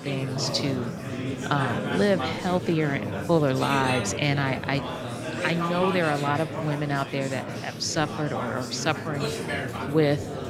things to um, live healthier and fuller lives. And I I I know there are a lot of women out there that have suffered or are suffering with